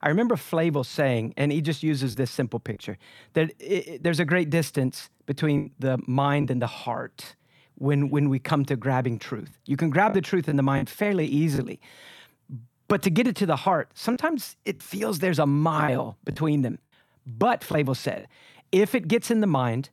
I remember Flavel saying, and he just uses this simple picture, that it, there's a great distance between the mind and the heart when, when we come to grabbing truth. You can grab the truth in the mind fairly easily but to get it to the heart sometimes it feels there's a mile between them but flavel said if it gets in the mind